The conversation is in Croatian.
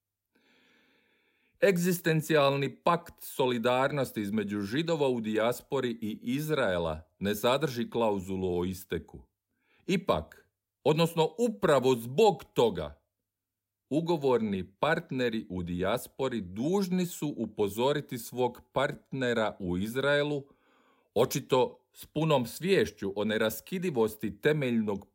Egzistencijalni pakt solidarnosti između židova u dijaspori i Izraela ne sadrži klauzulu o isteku. Ipak, odnosno upravo zbog toga, ugovorni partneri u dijaspori dužni su upozoriti svog partnera u Izraelu, očito s punom sviješću o neraskidivosti temeljnog